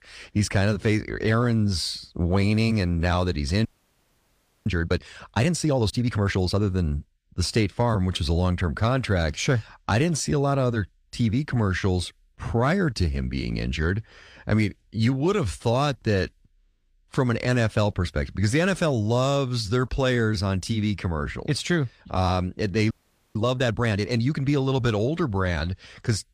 he's kind of the face. Aaron's waning and now that he's injured, but I didn't see all those TV commercials other than the state farm, which is a long term contract. Sure. I didn't see a lot of other TV commercials prior to him being injured. I mean, you would have thought that. From an NFL perspective, because the NFL loves their players on TV commercials. It's true. Um, they love that brand. And, and you can be a little bit older brand, because